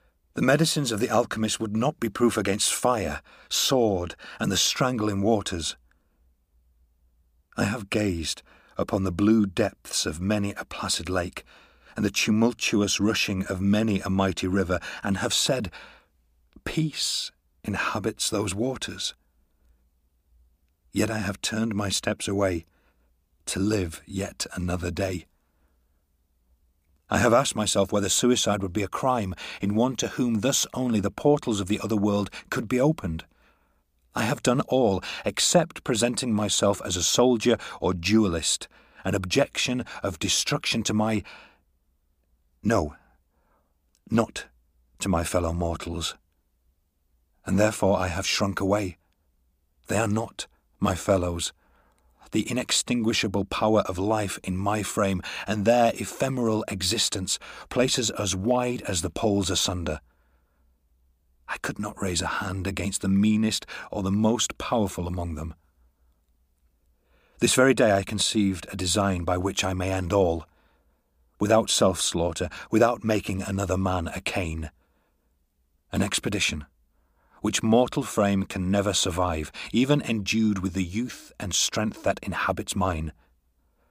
The medicines of the alchemist would not be proof against fire, sword, and the strangling waters. I have gazed upon the blue depths of many a placid lake and the tumultuous rushing of many a mighty river and have said peace inhabits those waters yet i have turned my steps away to live yet another day. i have asked myself whether suicide would be a crime in one to whom thus only the portals of the other world could be opened i have done all except presenting myself as a soldier or duellist an objection of destruction to my. No, not to my fellow mortals. And therefore I have shrunk away. They are not my fellows. The inextinguishable power of life in my frame, and their ephemeral existence, places as wide as the poles asunder. I could not raise a hand against the meanest or the most powerful among them. This very day I conceived a design by which I may end all. Without self slaughter, without making another man a cane. An expedition, which mortal frame can never survive, even endued with the youth and strength that inhabits mine.